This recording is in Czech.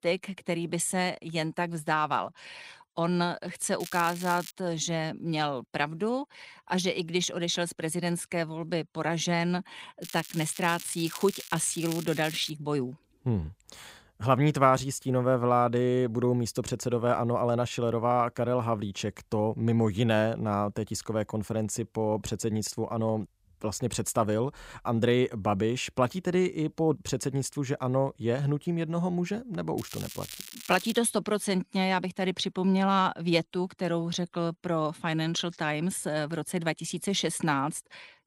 který by se jen tak vzdával. On chce ukázat, že měl pravdu a že i když odešel z prezidentské volby poražen, tak nestrácí chuť a sílu do dalších bojů. Hmm. Hlavní tváří stínové vlády budou místopředsedové Ano, Alena Šilerová a Karel Havlíček. To mimo jiné na té tiskové konferenci po předsednictvu Ano vlastně představil Andrej Babiš. Platí tedy i po předsednictvu, že Ano je hnutím jednoho muže, nebo už to neplatí? Platí to stoprocentně. Já bych tady připomněla větu, kterou řekl pro Financial Times v roce